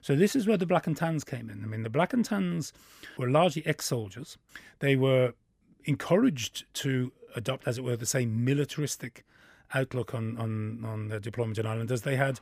So, this is where the Black and Tans came in. I mean, the Black and Tans were largely ex soldiers. They were encouraged to adopt, as it were, the same militaristic outlook on, on, on their deployment in Ireland as they had